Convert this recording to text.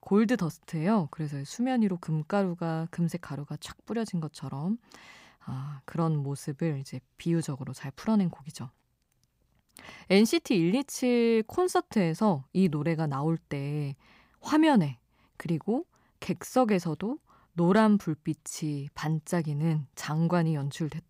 골드더스트예요 그래서 수면 위로 금가루가, 금색 가루가 촥 뿌려진 것처럼 아, 그런 모습을 이제 비유적으로 잘 풀어낸 곡이죠. NCT 127 콘서트에서 이 노래가 나올 때 화면에 그리고 객석에서도 노란 불빛이 반짝이는 장관이